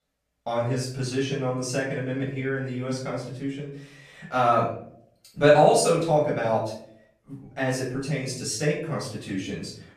On his position on the Second Amendment here in the US Constitution. Uh, but also talk about, as it pertains to state constitutions,